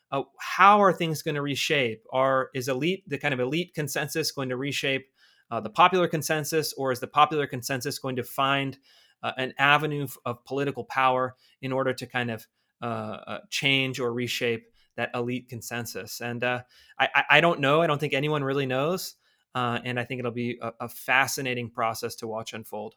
uh, how are things going to reshape are, is elite the kind of elite consensus going to reshape uh, the popular consensus or is the popular consensus going to find uh, an avenue of political power in order to kind of uh, uh, change or reshape that elite consensus and uh, I, I don't know i don't think anyone really knows uh, and i think it'll be a, a fascinating process to watch unfold